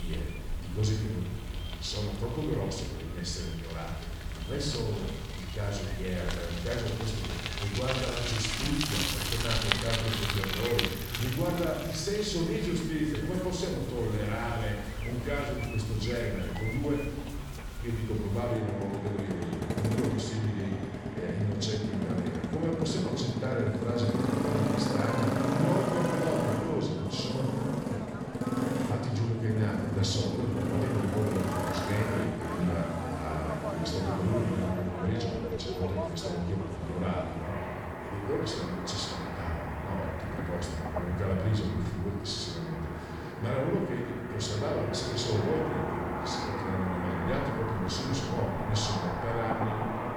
di cose che, non, che, che sono troppo grosse da essere ignorate, non è solo il caso di Erba, è un caso questo che riguarda la giustizia per come ha coperto i propri errori, riguarda il senso di giustizia, come possiamo tollerare un caso di questo genere con due, io dico probabili, ma non lo devo dire io, con due possibili... Eh, innocenti in galera come possiamo accettare le frasi dei fratelli Castagna no il complotto cosa ma ci sono eh. infatti Giulio Cainarca da solo è andato avanti io mi ricordo l'avvocato Sghembri che veniva ah, intervistato da lui veniva anche al pomeriggio per cui certe volte intervistavo anch'io per gli orari no? e mi ricordo che si, cioè, si lamentava no è un tipo tosto è un calabrisolo figurati che si lamenta ma era uno che, che osservava ma siete solo voi che, che, che si state dando una mano gli altri proprio nessuno si muove nessuno per anni